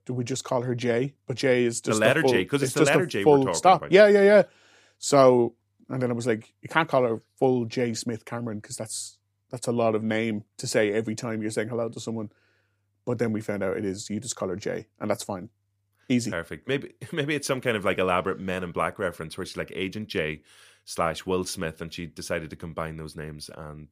do we just call her Jay? But Jay is just the letter the full, J because it's, it's the just letter just J, the J full stop. we're talking about. Yeah, yeah, yeah. So, and then I was like you can't call her full Jay Smith Cameron because that's that's a lot of name to say every time you're saying hello to someone. But then we found out it is you just call her J and that's fine. Easy. Perfect. Maybe maybe it's some kind of like elaborate men in black reference where she's like agent J. Slash Will Smith, and she decided to combine those names, and